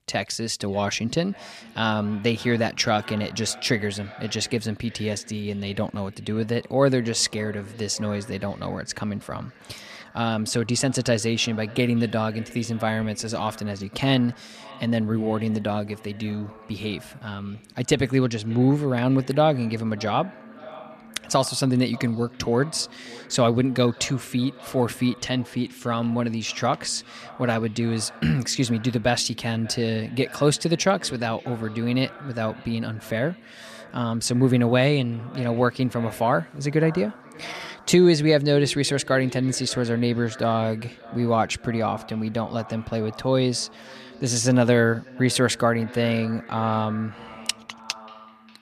texas to washington um, they hear that truck and it just triggers them it just gives them ptsd and they don't know what to do with it or they're just scared of this noise they don't know where it's coming from um, so desensitization by getting the dog into these environments as often as you can and then rewarding the dog if they do behave um, i typically will just move around with the dog and give him a job it's also something that you can work towards so i wouldn't go two feet four feet ten feet from one of these trucks what i would do is excuse me do the best you can to get close to the trucks without overdoing it without being unfair um, so moving away and you know working from afar is a good idea two is we have noticed resource guarding tendencies towards our neighbor's dog we watch pretty often we don't let them play with toys this is another resource guarding thing um,